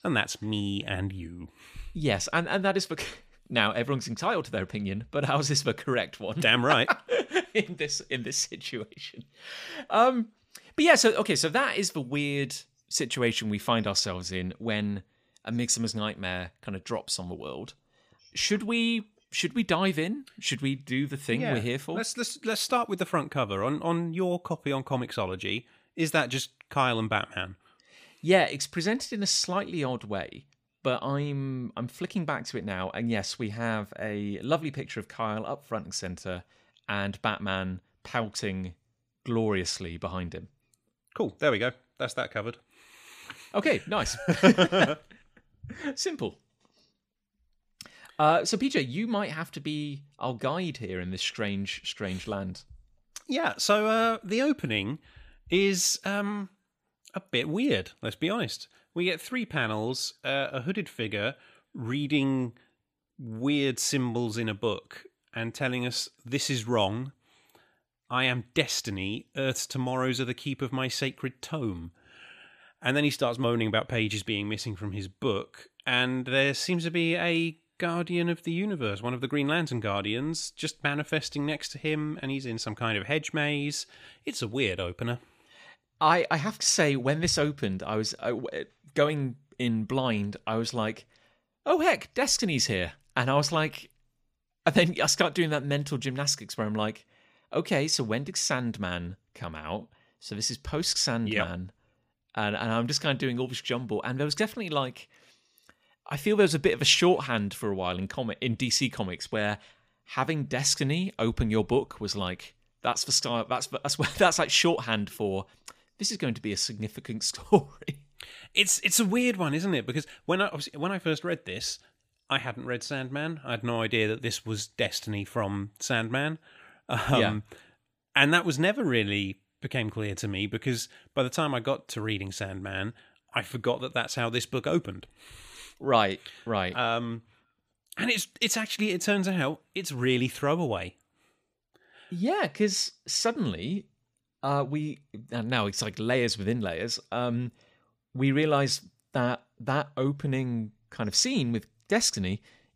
And that's me and you. Yes, and, and that is for... now everyone's entitled to their opinion, but how's this the correct one? Damn right. in this in this situation. Um But yeah, so okay, so that is the weird situation we find ourselves in when a Mixumers Nightmare kind of drops on the world. Should we should we dive in should we do the thing yeah. we're here for let's, let's, let's start with the front cover on, on your copy on comixology is that just kyle and batman yeah it's presented in a slightly odd way but I'm, I'm flicking back to it now and yes we have a lovely picture of kyle up front and center and batman pouting gloriously behind him cool there we go that's that covered okay nice simple uh, so, PJ, you might have to be our guide here in this strange, strange land. Yeah, so uh, the opening is um, a bit weird, let's be honest. We get three panels, uh, a hooded figure reading weird symbols in a book and telling us, This is wrong. I am destiny. Earth's tomorrows are the keep of my sacred tome. And then he starts moaning about pages being missing from his book, and there seems to be a. Guardian of the universe, one of the Green Lantern Guardians, just manifesting next to him, and he's in some kind of hedge maze. It's a weird opener. I, I have to say, when this opened, I was uh, going in blind, I was like, oh heck, Destiny's here. And I was like, and then I start doing that mental gymnastics where I'm like, okay, so when did Sandman come out? So this is post Sandman, yep. and, and I'm just kind of doing all this jumble. And there was definitely like, I feel there's a bit of a shorthand for a while in comic in DC comics where having destiny open your book was like that's the that's for, that's that's like shorthand for this is going to be a significant story. It's it's a weird one isn't it because when I when I first read this I hadn't read Sandman. I had no idea that this was destiny from Sandman. Um, yeah. and that was never really became clear to me because by the time I got to reading Sandman, I forgot that that's how this book opened. Right, right. Um, and it's it's actually, it turns out, it's really throwaway. Yeah, because suddenly uh, we, now it's like layers within layers, um, we realise that that opening kind of scene with Destiny